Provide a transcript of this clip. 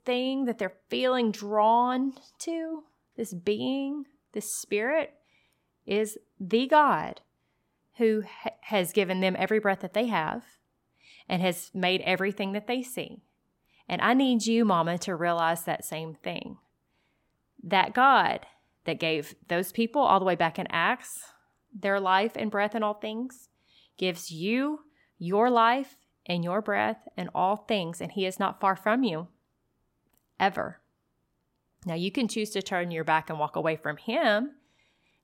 thing that they're feeling drawn to, this being, this spirit, is the God who ha- has given them every breath that they have and has made everything that they see. And I need you, Mama, to realize that same thing. That God that gave those people all the way back in Acts. Their life and breath and all things gives you your life and your breath and all things, and He is not far from you ever. Now, you can choose to turn your back and walk away from Him